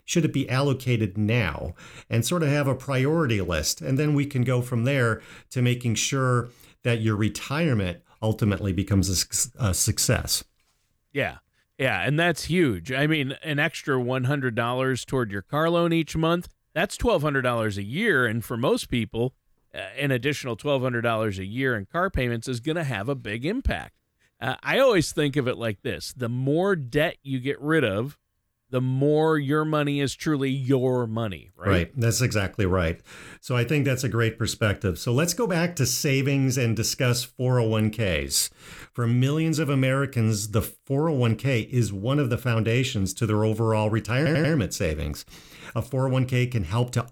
should it be allocated now and sort of have a priority list? And then we can go from there to making sure that your retirement ultimately becomes a success. Yeah. Yeah. And that's huge. I mean, an extra $100 toward your car loan each month, that's $1,200 a year. And for most people, an additional $1,200 a year in car payments is going to have a big impact. Uh, I always think of it like this the more debt you get rid of, the more your money is truly your money, right? right? That's exactly right. So I think that's a great perspective. So let's go back to savings and discuss 401ks. For millions of Americans, the 401k is one of the foundations to their overall retirement savings. A 401k can help to